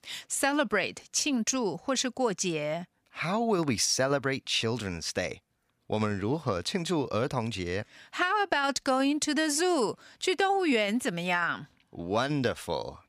Celebrate, 庆祝, How will we celebrate Children's Day? How about, How about going to the zoo? Wonderful,